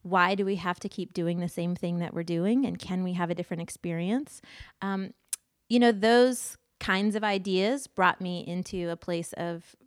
why do we have to keep doing the same thing that we're doing? And can we have a different experience? Um, you know, those. Kinds of ideas brought me into a place of